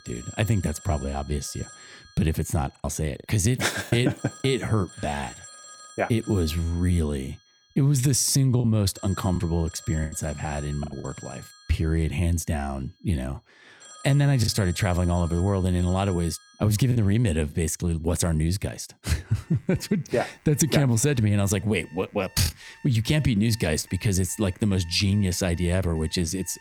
dude. I think that's probably obvious to you, but if it's not i'll say it because it it it hurt bad. Yeah. it was really it was the single most uncomfortable experience I've had in my work life, period hands down, you know. And then I just started traveling all over the world. And in a lot of ways, I was given the remit of basically, what's our newsgeist? that's, what, yeah. that's what Campbell yeah. said to me. And I was like, wait, what? what? Well, you can't be newsgeist because it's like the most genius idea ever, which is it's